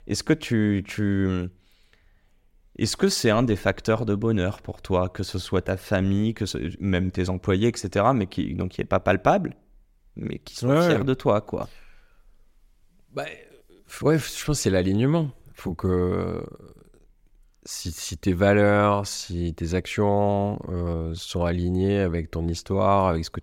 Est-ce que tu, tu. Est-ce que c'est un des facteurs de bonheur pour toi Que ce soit ta famille, que ce... même tes employés, etc. Mais qui n'est qui pas palpable, mais qui sont fiers ouais, ouais. de toi, quoi. Bah, faut... ouais, je pense que c'est l'alignement. Il faut que. Si, si tes valeurs, si tes actions euh, sont alignées avec ton histoire, avec ce que